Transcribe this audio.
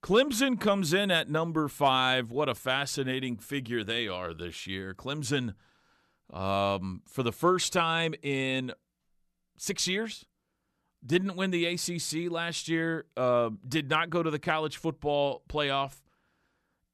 clemson comes in at number five what a fascinating figure they are this year clemson um, for the first time in six years didn't win the acc last year uh, did not go to the college football playoff